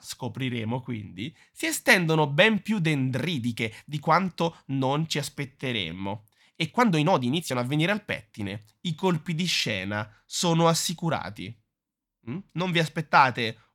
scopriremo quindi, si estendono ben più dendridiche di quanto non ci aspetteremmo. E quando i nodi iniziano a venire al pettine, i colpi di scena sono assicurati. Mm? Non vi aspettate